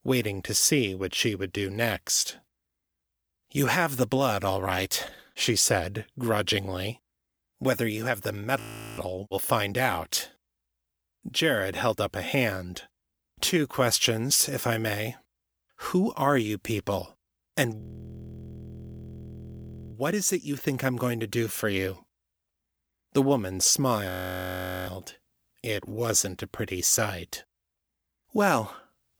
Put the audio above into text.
waiting to see what she would do next. You have the blood, all right, she said, grudgingly. Whether you have the metal, we'll find out. Jared held up a hand, two questions, if I may, Who are you, people, and what is it you think I'm going to do for you? The woman smiled. It wasn't a pretty sight. Well,